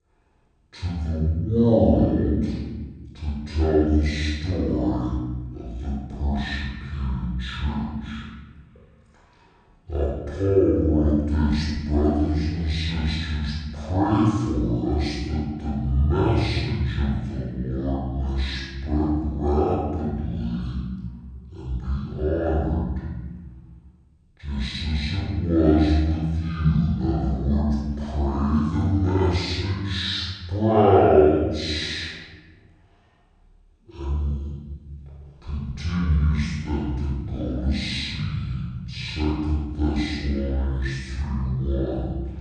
to the world to tell the story of the persecuted church. Now, Paul wrote this Brothers and sisters, pray for us that the message of the Lord may spread rapidly. And be honored just as it was with you. In other words, pray the message sprouts and continues then to go to seed. Second Thessalonians